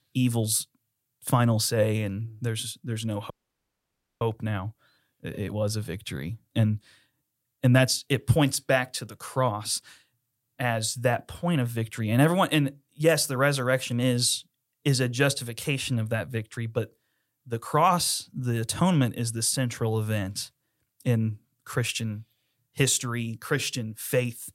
evil's final say and there's there's no hope now it was a victory and and that's it points back to the cross as that point of victory and everyone and yes the resurrection is is a justification of that victory but the cross the atonement is the central event in christian history christian faith